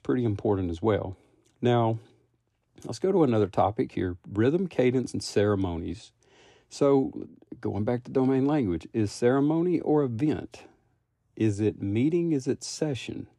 pretty important as well. Now, let's go to another topic here rhythm, cadence, and ceremonies. So, going back to domain language, is ceremony or event? Is it meeting? Is it session?